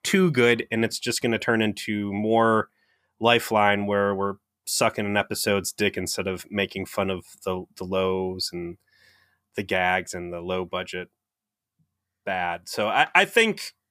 Too good, and it's just going to turn into more lifeline where we're sucking an episode's dick instead of making fun of the, the lows and the gags and the low budget bad. So, I, I think